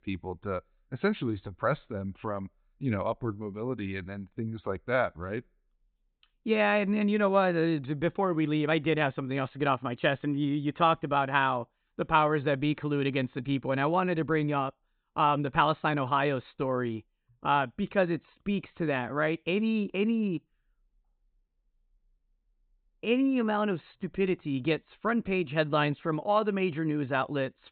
people to essentially suppress them from you know upward mobility and then things like that right yeah and, and you know what before we leave i did have something else to get off my chest and you you talked about how the powers that be collude against the people and i wanted to bring up um, the palestine ohio story uh, because it speaks to that right any any any amount of stupidity gets front page headlines from all the major news outlets